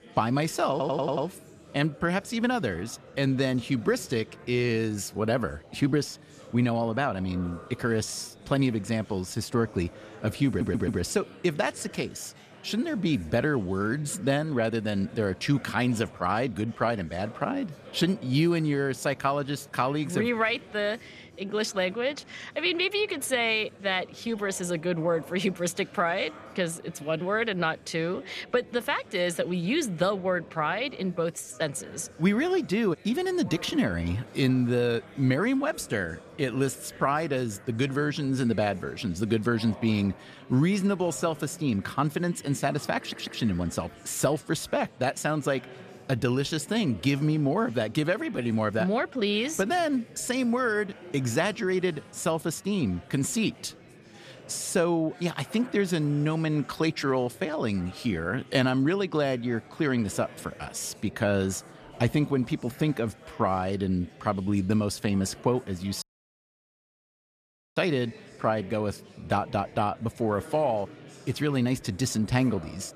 by myself and perhaps even others. And then hubristic is whatever. Hubris, we know all about. I mean, Icarus, plenty of examples historically of hubris. So if that's the case, Shouldn't there be better words then rather than there are two kinds of pride, good pride and bad pride? Shouldn't you and your psychologist colleagues rewrite have- the English language? I mean, maybe you could say that hubris is a good word for hubristic pride because it's one word and not two. But the fact is that we use the word pride in both senses. We really do, even in the dictionary, in the Merriam Webster. It lists pride as the good versions and the bad versions. The good versions being reasonable self esteem, confidence, and satisfaction in oneself, self respect. That sounds like a delicious thing. Give me more of that. Give everybody more of that. More, please. But then, same word, exaggerated self esteem, conceit. So, yeah, I think there's a nomenclatural failing here. And I'm really glad you're clearing this up for us because. I think when people think of pride and probably the most famous quote, as you cited, pride goeth dot, dot, dot before a fall, it's really nice to disentangle these.